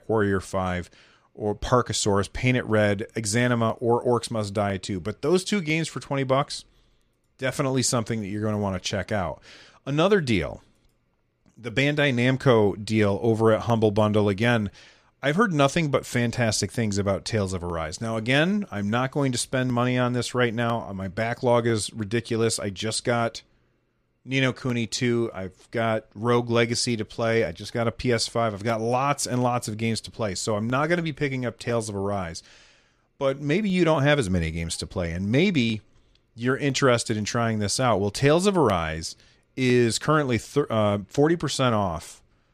warrior 5 or parkasaurus paint it red Exanima, or orcs must die 2 but those two games for 20 bucks definitely something that you're going to want to check out another deal the bandai namco deal over at humble bundle again i've heard nothing but fantastic things about tales of arise now again i'm not going to spend money on this right now my backlog is ridiculous i just got Nino Cooney 2. I've got Rogue Legacy to play. I just got a PS5. I've got lots and lots of games to play. So I'm not going to be picking up Tales of Arise. But maybe you don't have as many games to play. And maybe you're interested in trying this out. Well, Tales of Arise is currently 30, uh, 40% off